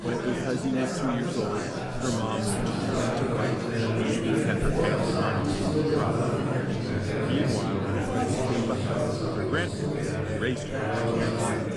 when euphrasie was two years old her mom moved to europe to work so she could send her family money from abroad. Meanwhile, Euphrasie stayed behind with her grandparents who raised her.